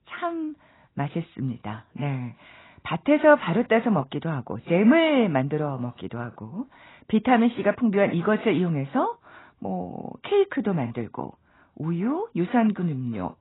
참 맛있습니다. 네, 밭에서 바로 따서 먹기도 하고 잼을 만들어 먹기도 하고 비타민 C가 풍부한 이것을 이용해서 뭐 케이크도 만들고 우유, 유산균 음료,